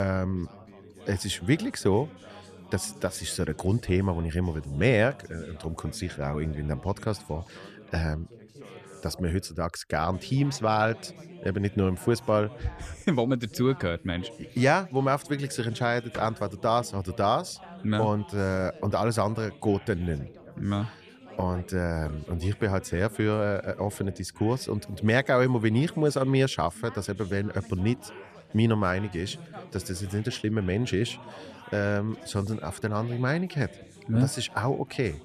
es ist wirklich so, dass das ist so ein Grundthema, das ich immer wieder merke, und darum kommt es sicher auch irgendwie in diesem Podcast vor, ähm, dass man heutzutage gerne Teams wählt, eben nicht nur im Fußball. wo man dazugehört, Mensch. Ja, wo man sich oft wirklich sich entscheidet, entweder das oder das. Ja. Und äh, Und alles andere geht dann nicht mehr. Ja. Und, ähm, und ich bin halt sehr für äh, offenen Diskurs und, und merke auch immer, wenn ich muss an mir schaffen, dass eben wenn jemand nicht meiner Meinung ist, dass das jetzt nicht ein schlimmer Mensch ist, ähm, sondern auf den andere Meinung hat, ja. und das ist auch okay,